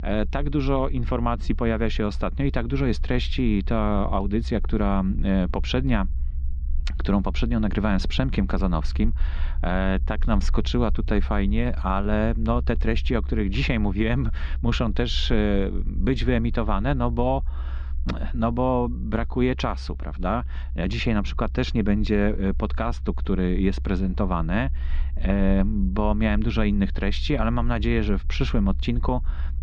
Tak dużo informacji pojawia się ostatnio i tak dużo jest treści, i ta audycja, która poprzednia którą poprzednio nagrywałem z Przemkiem Kazanowskim. E, tak nam skoczyła tutaj fajnie, ale no, te treści, o których dzisiaj mówiłem, muszą też e, być wyemitowane, no bo. No, bo brakuje czasu, prawda? Dzisiaj na przykład też nie będzie podcastu, który jest prezentowany, bo miałem dużo innych treści, ale mam nadzieję, że w przyszłym odcinku